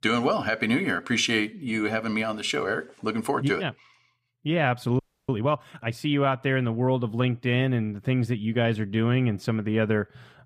doing well happy new year appreciate you having me on the show eric looking forward to yeah. it yeah, absolutely. Well, I see you out there in the world of LinkedIn and the things that you guys are doing and some of the other